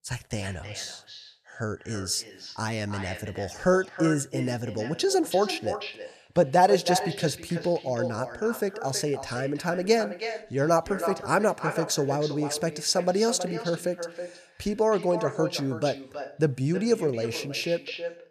like Thanos. Hurt is, I am inevitable. Hurt is inevitable, which is unfortunate, but that is just because people are not perfect. I'll say it time and time again you're not perfect, I'm not perfect, so why would we expect somebody else to be perfect? People are going to hurt you, but the beauty of relationship